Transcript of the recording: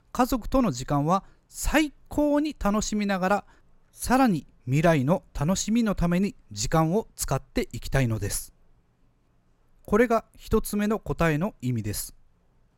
家族との時間は最高に楽しみながらさらに未来の楽しみのために時間を使っていきたいのです。これが一つ目の答えの意味です